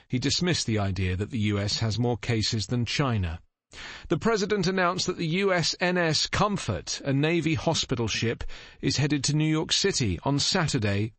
He dismissed the idea that the US has more cases than China. The President announced that the USNS Comfort, a Navy hospital ship, is headed to New York City on Saturday